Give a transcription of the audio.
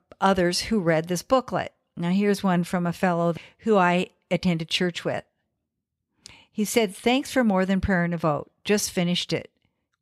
others who read this booklet. Now, here's one from a fellow who I attended church with. He said, Thanks for more than prayer and a vote. Just finished it.